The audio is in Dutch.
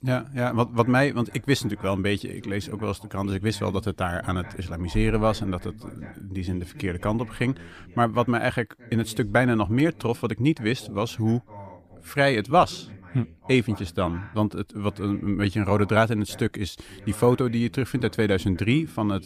Ja, ja wat, wat mij. Want ik wist natuurlijk wel een beetje. Ik lees ook wel eens de kranten. Dus ik wist wel dat het daar aan het islamiseren was. En dat het. In die zin de verkeerde kant op ging. Maar wat mij eigenlijk in het stuk bijna nog meer trof. Wat ik niet wist. Was hoe vrij het was. Hm. Eventjes dan. Want het. Wat een, een beetje een rode draad in het stuk is. Die foto die je terugvindt uit 2003. Van het